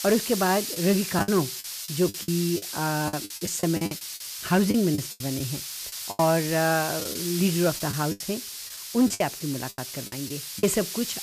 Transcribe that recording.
और उसके बाद रवि कालों जो कि इस समय हाउसिंग मिनिस्टर बने हैं और आ, लीडर ऑफ द हाउस हैं उनसे आपकी मुलाकात करवाएंगे ये सब कुछ